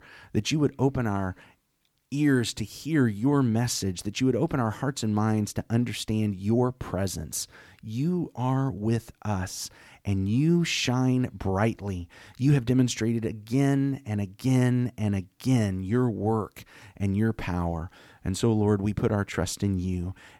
that you would open our ears to hear your message that you would open our hearts and minds to understand your presence you are with us and you shine brightly you have demonstrated again and again and again your work and your power and so lord we put our trust in you